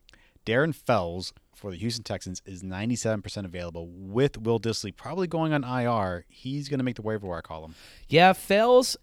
Darren Fells for the Houston Texans is ninety-seven percent available with Will Disley probably going on IR. He's going to make the waiver wire column. Yeah, Fells